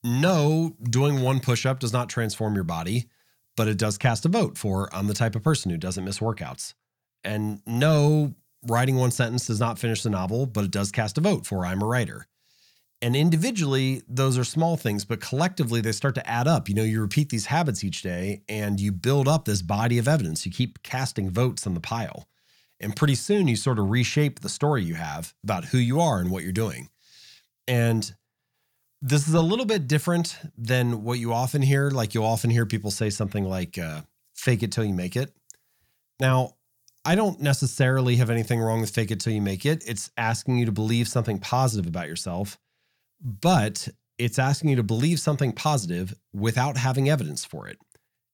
no, doing one push up does not transform your body, but it does cast a vote for I'm the type of person who doesn't miss workouts. And no, writing one sentence does not finish the novel, but it does cast a vote for I'm a writer. And individually, those are small things, but collectively, they start to add up. You know, you repeat these habits each day and you build up this body of evidence. You keep casting votes on the pile. And pretty soon, you sort of reshape the story you have about who you are and what you're doing. And this is a little bit different than what you often hear. Like, you'll often hear people say something like, uh, fake it till you make it. Now, I don't necessarily have anything wrong with fake it till you make it, it's asking you to believe something positive about yourself. But it's asking you to believe something positive without having evidence for it.